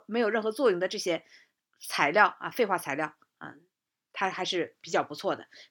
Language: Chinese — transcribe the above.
没有任何作用的这些材料啊，废话材料啊，他还是比较不错的